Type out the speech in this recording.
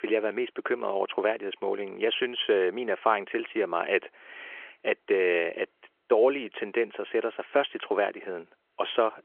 jeg være mest bekymret over troværdighedsmålingen. Jeg synes, min erfaring tilsiger mig, at, at, at dårlige tendenser sætter sig først i troværdigheden, og så